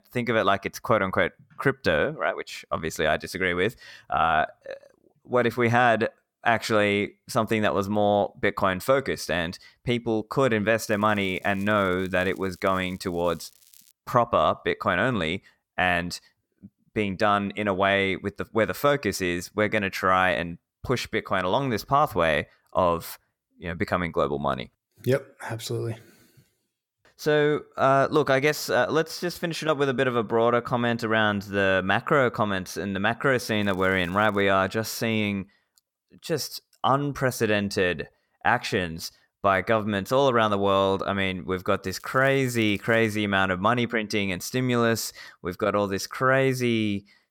think of it like it's quote unquote crypto, right? Which obviously I disagree with. Uh, what if we had actually something that was more Bitcoin focused, and people could invest their money and know that it was going towards Proper Bitcoin only, and being done in a way with the where the focus is, we're going to try and push Bitcoin along this pathway of you know becoming global money. Yep, absolutely. So uh, look, I guess uh, let's just finish it up with a bit of a broader comment around the macro comments and the macro scene that we're in. Right, we are just seeing just unprecedented actions. By governments all around the world. I mean, we've got this crazy, crazy amount of money printing and stimulus. We've got all this crazy